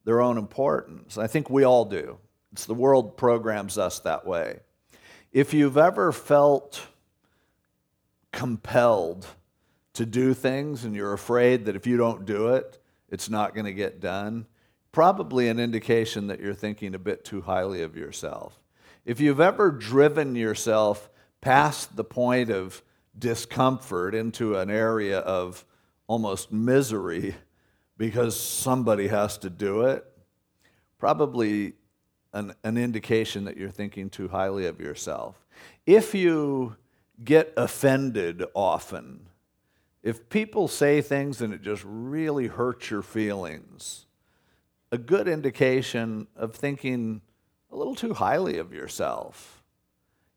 their own importance. I think we all do. It's the world programs us that way. If you've ever felt compelled to do things and you're afraid that if you don't do it, it's not going to get done, probably an indication that you're thinking a bit too highly of yourself. If you've ever driven yourself, Past the point of discomfort into an area of almost misery because somebody has to do it, probably an, an indication that you're thinking too highly of yourself. If you get offended often, if people say things and it just really hurts your feelings, a good indication of thinking a little too highly of yourself.